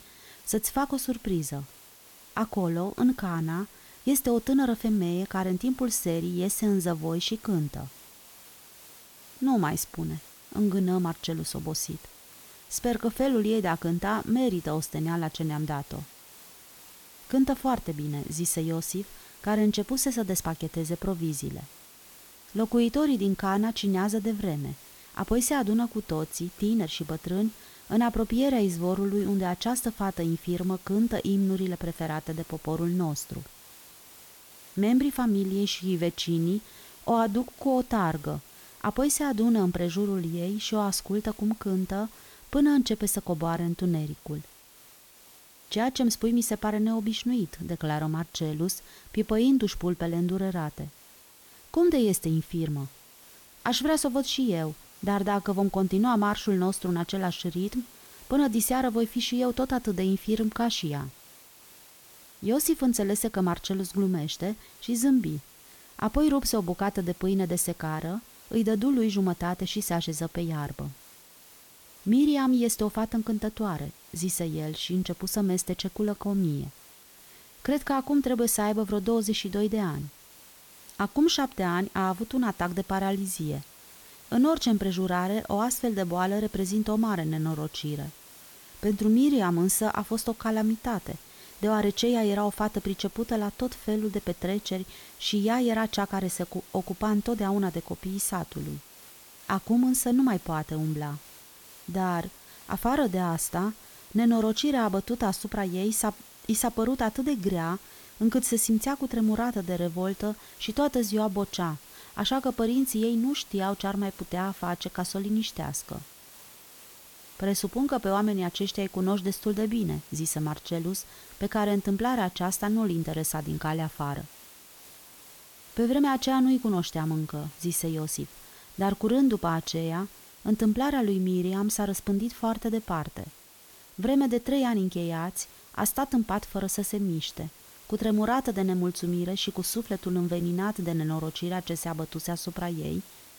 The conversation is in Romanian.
să-ți fac o surpriză. Acolo, în Cana, este o tânără femeie care în timpul serii iese în zăvoi și cântă. Nu mai spune, îngână Marcelus obosit. Sper că felul ei de a cânta merită o la ce ne-am dat-o. Cântă foarte bine, zise Iosif, care începuse să despacheteze proviziile locuitorii din Cana cinează de vreme, apoi se adună cu toții, tineri și bătrâni, în apropierea izvorului unde această fată infirmă cântă imnurile preferate de poporul nostru. Membrii familiei și vecinii o aduc cu o targă, apoi se adună în prejurul ei și o ascultă cum cântă până începe să coboare în tunericul. Ceea ce îmi spui mi se pare neobișnuit, declară Marcellus, pipăindu-și pulpele îndurerate. Cum de este infirmă? Aș vrea să o văd și eu, dar dacă vom continua marșul nostru în același ritm, până diseară voi fi și eu tot atât de infirm ca și ea. Iosif înțelese că Marcelus glumește și zâmbi, apoi rupse o bucată de pâine de secară, îi dădu lui jumătate și se așeză pe iarbă. Miriam este o fată încântătoare, zise el și începu să mestece cu lăcomie. Cred că acum trebuie să aibă vreo 22 de ani. Acum șapte ani a avut un atac de paralizie. În orice împrejurare, o astfel de boală reprezintă o mare nenorocire. Pentru Miriam însă a fost o calamitate, deoarece ea era o fată pricepută la tot felul de petreceri și ea era cea care se ocupa întotdeauna de copiii satului. Acum însă nu mai poate umbla. Dar, afară de asta, nenorocirea abătută asupra ei s-a, I s-a părut atât de grea, încât se simțea cu tremurată de revoltă și toată ziua bocea, așa că părinții ei nu știau ce ar mai putea face ca să o liniștească. Presupun că pe oamenii aceștia îi cunoști destul de bine, zise Marcelus, pe care întâmplarea aceasta nu l interesa din calea afară. Pe vremea aceea nu-i cunoșteam încă, zise Iosif, dar curând după aceea, întâmplarea lui Miriam s-a răspândit foarte departe. Vreme de trei ani încheiați, a stat în pat fără să se miște, cu tremurată de nemulțumire și cu sufletul înveninat de nenorocirea ce se bătuse asupra ei,